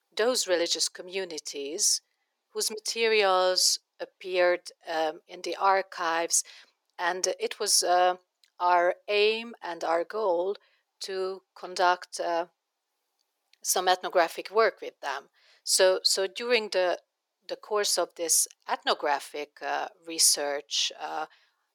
those religious communities whose materials appeared um, in the archives and it was uh, our aim and our goal to conduct uh, some ethnographic work with them so so during the the course of this ethnographic uh, research uh,